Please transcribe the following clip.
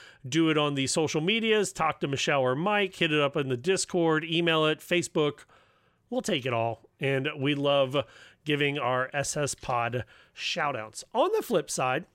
do it on the social medias. Talk to Michelle or Mike. Hit it up in the Discord. Email it. Facebook. We'll take it all. And we love giving our SS Pod shout-outs. On the flip side,